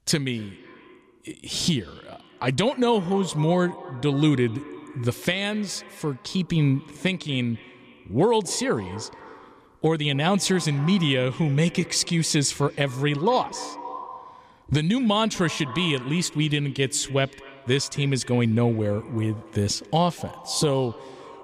to me here. I don't know who's more deluded: the fans for keeping thinking World Series. Or the announcers and media who make excuses for every loss. The new mantra should be at least we didn't get swept. This team is going nowhere with this offense. So